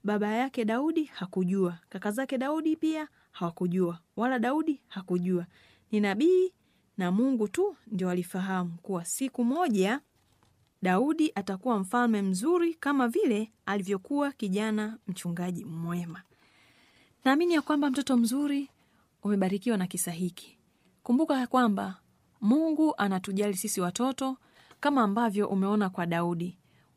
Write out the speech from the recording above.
baba yake daudi hakujua kaka zake daudi pia hawakujua wala daudi hakujua ni nabii na mungu tu ndio alifahamu kuwa siku moja daudi atakuwa mfalme mzuri kama vile alivyokuwa kijana mchungaji mwema naamini ya kwamba mtoto mzuri umebarikiwa na kisa hiki kumbuka y kwamba mungu anatujali sisi watoto kama ambavyo umeona kwa daudi